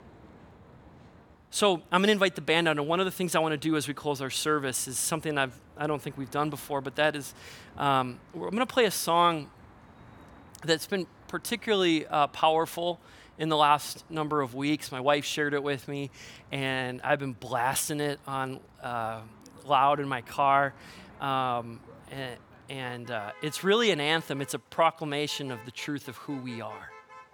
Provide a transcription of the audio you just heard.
So, I'm going to invite the band out. And one of the things I want to do as we close our service is something I've, I don't think we've done before, but that is um, I'm going to play a song that's been particularly uh, powerful in the last number of weeks. My wife shared it with me, and I've been blasting it on, uh, loud in my car. Um, and and uh, it's really an anthem, it's a proclamation of the truth of who we are